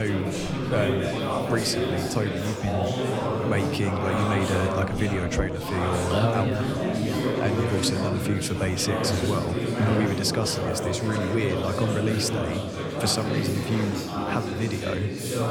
um recently, Toby, you've been making like you made a like a video trailer for your oh, album, yeah. yeah, and you've also done a few for Basics as well. And yeah. we were discussing this. This really weird. Like on release day, for some reason, if you have a video,